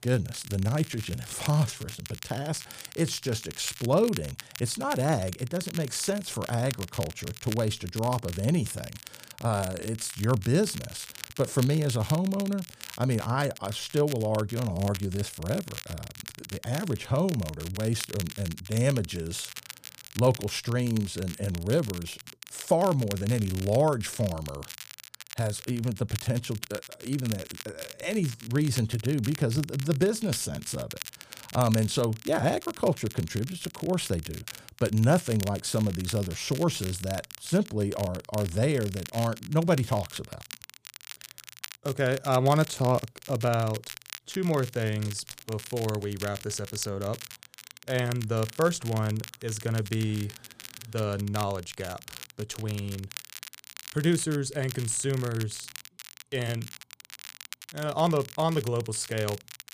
goodness, the nitrogen and phosphorus and potassium, it's just exploding. It's not ag. It doesn't make sense for agriculture to waste a drop of anything. Uh, It's your business. But for me as a homeowner, I mean, I I still will argue, and I'll argue this forever uh, the average homeowner wastes and and damages local streams and, and rivers far more than any large farmer. Has even the potential to, uh, even that uh, any reason to do because of the, the business sense of it. Um, and so yeah, agriculture contributes of course they do, but nothing like some of these other sources that simply are are there that aren't nobody talks about. Okay, I want to talk about two more things before we wrap this episode up. and the first one is going to be the knowledge gap between, producers and consumers and uh, on the on the global scale